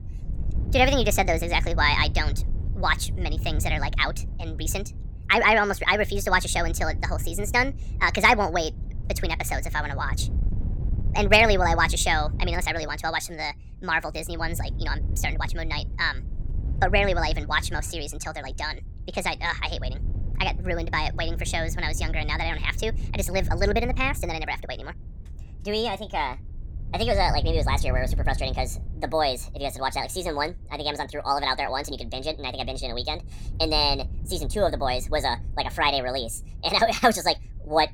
dude. Everything you just said though is exactly why I don't watch many things that are like out and recent. I I almost I refuse to watch a show until the whole season's done because uh, I won't wait between episodes if I want to watch. And rarely will I watch a show. I mean, unless I really want to, I'll watch some of the Marvel Disney ones. Like you know, I'm starting to watch Moon Knight. Um, but rarely will I even watch most series until they're like done because I, uh, I hate waiting. I got ruined by it waiting for shows when I was younger, and now that I don't have to, I just live a little bit in the past, and then I never have to wait anymore. Do we? I think, uh, I think it was a, like maybe it was last year where it was super frustrating because the boys. If you guys had watched that, like season one, I think Amazon threw all of it out there at once, and you could binge it. And I think I binged it in a weekend, and then season two of the boys was a like a Friday release. And I, I was just like, what